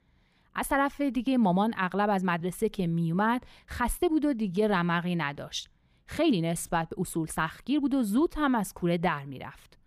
از طرف دیگه مامان اغلب از مدرسه که می اومد خسته بود و دیگه رمقی نداشت. خیلی نسبت به اصول سختگیر بود و زود هم از کوره در میرفت